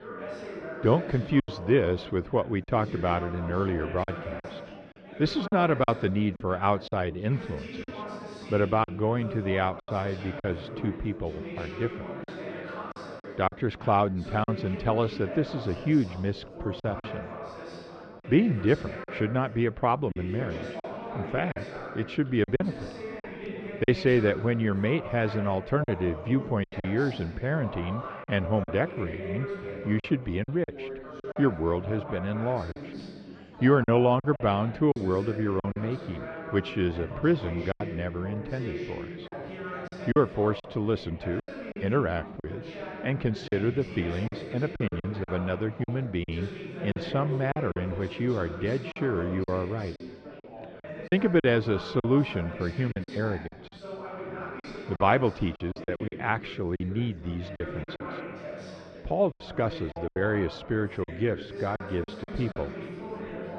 Don't confuse this with what we talked about in an earlier broadcast. This is not about the need for outside influences, but about going to the outside because two people are different doctors cloud and townsend tell us that this is a huge misperception being different should not be a problem in marriage in fact it should be a benefit they say that when your mate has an alternative viewpoint to yours in parenting and home decorating you should be enriched your world has been enlarged you are no longer bound to a world of your own making which is a prison god never intended for us you are forced to listen to interact with and consider the feelings and opinions of another human being in some matter in which you are dead sure you are right think of it as a solution for human arrogance the bible teaches that we actually need these differences paul discusses the various spiritual gifts god gives to people